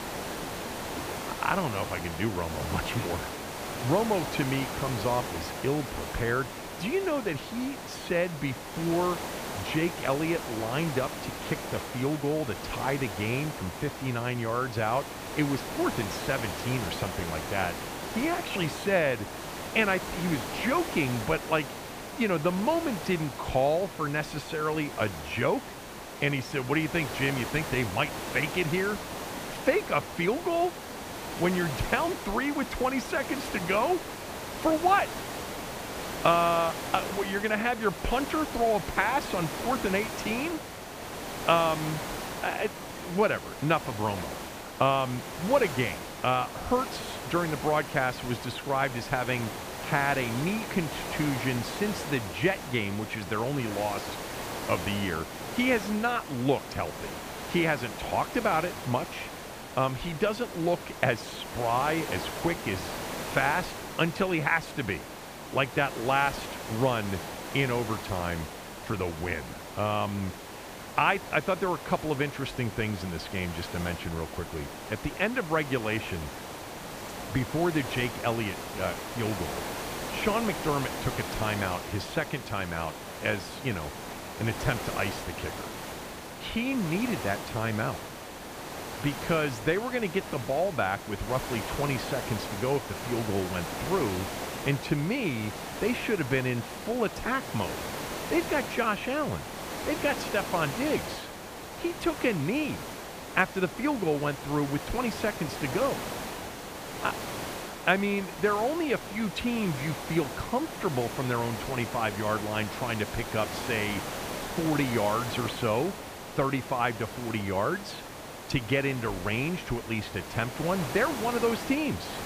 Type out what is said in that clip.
I don't know if I can do Romo much more. Romo to me comes off as ill prepared. Do you know that he said before Jake Elliott lined up to kick the field goal to tie the game from 59 yards out, it was fourth and 17 or something like that. He actually said, and I, he was joking, but like you know, the moment didn't call for necessarily a joke. And he said, "What do you think, Jim? You think they might fake it here? Fake a field goal?" When you're down three with 20 seconds to go? For what? Uh, you're going to have your punter throw a pass on fourth and 18? Um, I, whatever. Enough of Romo. Um, what a game. Uh, Hertz, during the broadcast, was described as having had a knee contusion since the Jet game, which is their only loss of the year. He has not looked healthy, he hasn't talked about it much. Um, he doesn't look as spry, as quick, as fast until he has to be, like that last run in overtime for the win. Um, I, th- I thought there were a couple of interesting things in this game, just to mention real quickly. at the end of regulation, before the jake elliott uh, field goal, sean mcdermott took a timeout, his second timeout, as, you know, an attempt to ice the kicker. he needed that timeout. Because they were going to get the ball back with roughly 20 seconds to go if the field goal went through. And to me, they should have been in full attack mode. They've got Josh Allen. They've got Stephon Diggs. He took a knee after the field goal went through with 20 seconds to go. I, I mean, there are only a few teams you feel comfortable from their own 25 yard line trying to pick up, say, 40 yards or so, 35 to 40 yards. To get into range to at least attempt one. They're one of those teams.